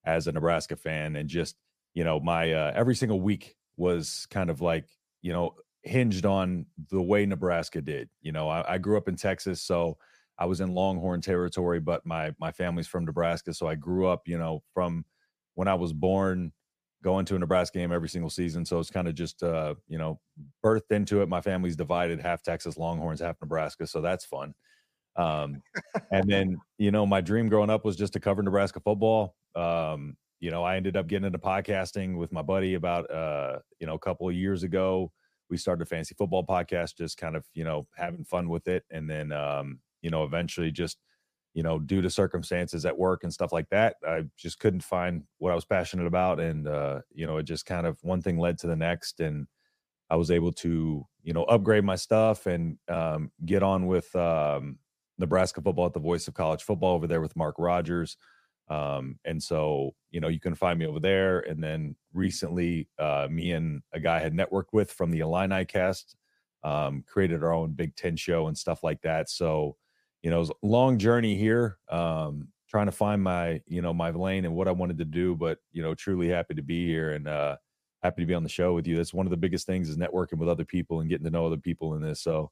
as a nebraska fan and just you know my uh, every single week was kind of like you know Hinged on the way Nebraska did. You know, I, I grew up in Texas, so I was in Longhorn territory. But my my family's from Nebraska, so I grew up. You know, from when I was born, going to a Nebraska game every single season. So it's kind of just uh, you know, birthed into it. My family's divided: half Texas Longhorns, half Nebraska. So that's fun. Um, and then you know, my dream growing up was just to cover Nebraska football. Um, you know, I ended up getting into podcasting with my buddy about uh, you know a couple of years ago we started a fantasy football podcast just kind of you know having fun with it and then um, you know eventually just you know due to circumstances at work and stuff like that i just couldn't find what i was passionate about and uh, you know it just kind of one thing led to the next and i was able to you know upgrade my stuff and um, get on with um, nebraska football at the voice of college football over there with mark rogers um and so you know you can find me over there. And then recently uh me and a guy I had networked with from the align cast, um, created our own big 10 show and stuff like that. So, you know, it was a long journey here. Um, trying to find my, you know, my lane and what I wanted to do, but you know, truly happy to be here and uh happy to be on the show with you. That's one of the biggest things is networking with other people and getting to know other people in this. So